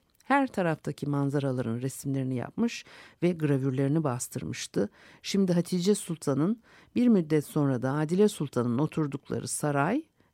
Her taraftaki manzaraların resimlerini yapmış ve gravürlerini bastırmıştı Şimdi Hatice Sultan'ın bir müddet sonra da Adile Sultan'ın oturdukları saray